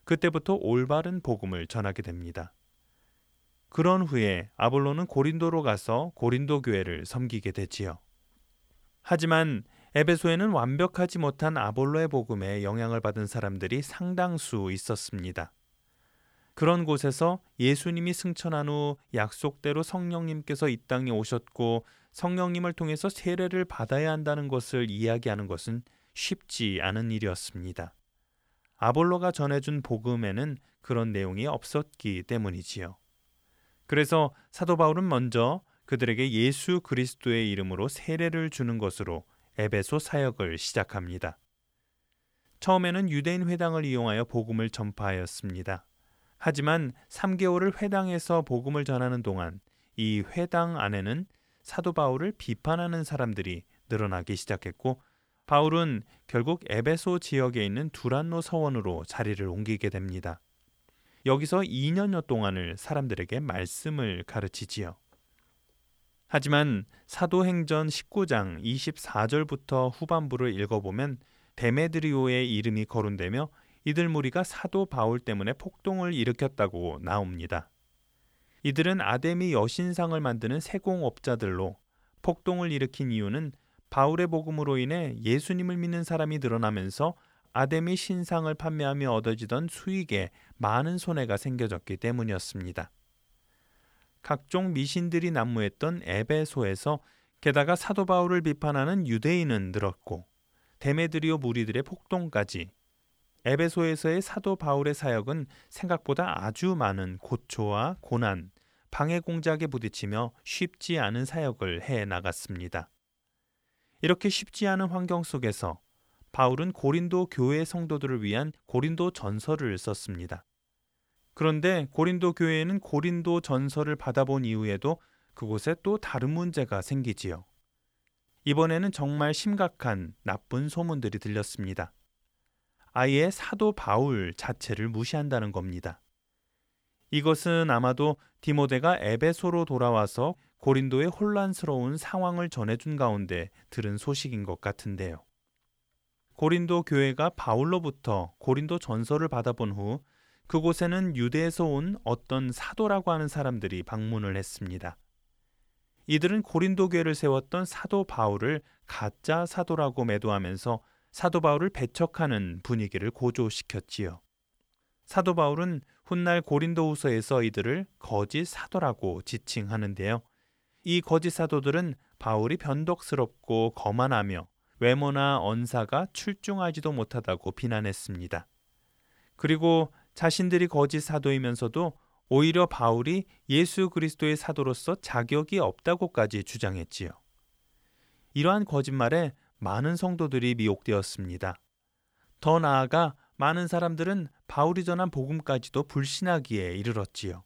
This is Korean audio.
그때부터 올바른 복음을 전하게 됩니다. 그런 후에 아볼로는 고린도로 가서 고린도 교회를 섬기게 되지요. 하지만, 에베소에는 완벽하지 못한 아볼로의 복음에 영향을 받은 사람들이 상당수 있었습니다. 그런 곳에서 예수님이 승천한 후 약속대로 성령님께서 이 땅에 오셨고 성령님을 통해서 세례를 받아야 한다는 것을 이야기하는 것은 쉽지 않은 일이었습니다. 아볼로가 전해준 복음에는 그런 내용이 없었기 때문이지요. 그래서 사도 바울은 먼저 그들에게 예수 그리스도의 이름으로 세례를 주는 것으로 에베소 사역을 시작합니다. 처음에는 유대인 회당을 이용하여 복음을 전파하였습니다. 하지만 3개월을 회당에서 복음을 전하는 동안 이 회당 안에는 사도 바울을 비판하는 사람들이 늘어나기 시작했고 바울은 결국 에베소 지역에 있는 두란노 서원으로 자리를 옮기게 됩니다. 여기서 2년여 동안을 사람들에게 말씀을 가르치지요. 하지만 사도 행전 19장 24절부터 후반부를 읽어보면 데메드리오의 이름이 거론되며 이들 무리가 사도 바울 때문에 폭동을 일으켰다고 나옵니다. 이들은 아데미 여신상을 만드는 세공업자들로 폭동을 일으킨 이유는 바울의 복음으로 인해 예수님을 믿는 사람이 늘어나면서 아데미 신상을 판매하며 얻어지던 수익에 많은 손해가 생겨졌기 때문이었습니다. 각종 미신들이 난무했던 에베소에서 게다가 사도 바울을 비판하는 유대인은 늘었고 데메드리오 무리들의 폭동까지 에베소에서의 사도 바울의 사역은 생각보다 아주 많은 고초와 고난, 방해 공작에 부딪히며 쉽지 않은 사역을 해 나갔습니다. 이렇게 쉽지 않은 환경 속에서 바울은 고린도 교회 성도들을 위한 고린도 전설을 썼습니다. 그런데 고린도 교회에는 고린도 전설을 받아본 이후에도 그곳에 또 다른 문제가 생기지요. 이번에는 정말 심각한 나쁜 소문들이 들렸습니다. 아예 사도 바울 자체를 무시한다는 겁니다. 이것은 아마도 디모데가 에베소로 돌아와서 고린도의 혼란스러운 상황을 전해준 가운데 들은 소식인 것 같은데요. 고린도 교회가 바울로부터 고린도 전설을 받아본 후 그곳에는 유대에서 온 어떤 사도라고 하는 사람들이 방문을 했습니다. 이들은 고린도 교회를 세웠던 사도 바울을 가짜 사도라고 매도하면서 사도 바울을 배척하는 분위기를 고조시켰지요. 사도 바울은 훗날 고린도 우서에서 이들을 거짓 사도라고 지칭하는데요. 이 거짓 사도들은 바울이 변덕스럽고 거만하며 외모나 언사가 출중하지도 못하다고 비난했습니다. 그리고 자신들이 거짓 사도이면서도 오히려 바울이 예수 그리스도의 사도로서 자격이 없다고까지 주장했지요. 이러한 거짓말에 많은 성도들이 미혹되었습니다. 더 나아가 많은 사람들은 바울이 전한 복음까지도 불신하기에 이르렀지요.